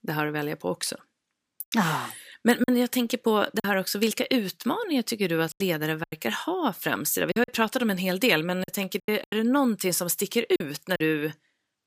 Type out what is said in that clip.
det här att välja på också. Ah. Men, men jag tänker på det här också, vilka utmaningar tycker du att ledare verkar ha främst? Vi har ju pratat om en hel del, men jag tänker, är det någonting som sticker ut när du